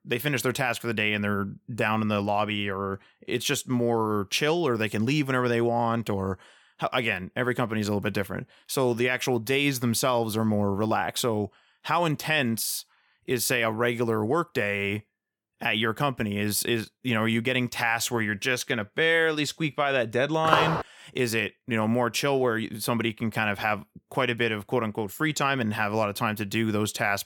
they finish their task for the day and they're down in the lobby or it's just more chill or they can leave whenever they want or again every company's a little bit different, so the actual days themselves are more relaxed. So how intense is say a regular workday? At your company, is is you know are you getting tasks where you're just gonna barely squeak by that deadline? Is it you know more chill where somebody can kind of have quite a bit of quote unquote free time and have a lot of time to do those